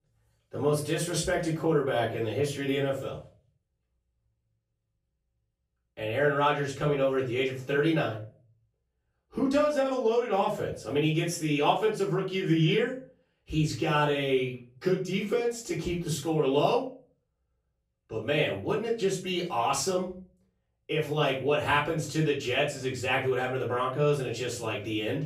The most disrespected quarterback in the history of the NFL. And Aaron Rodgers coming over at the age of 39, who does have a loaded offense. I mean, he gets the offensive rookie of the year. He's got a good defense to keep the score low. But man, wouldn't it just be awesome if, like, what happens to the Jets is exactly what happened to the Broncos and it's just like the end?